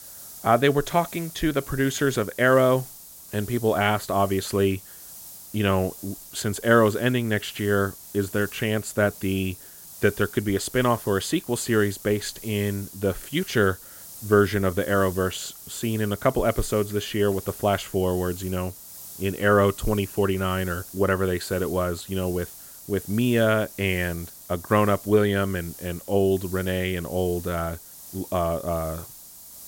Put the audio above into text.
Uh, they were talking to the producers of Arrow, and people asked, obviously, you know, since Arrow's ending next year, is there a chance that the that there could be a spinoff or a sequel series based in the future version of the Arrowverse, seen in a couple episodes this year with the flash forwards, you know, in Arrow twenty forty-nine or whatever they said it was, you know, with with Mia and a grown-up William and and old Renee and old uh uh uh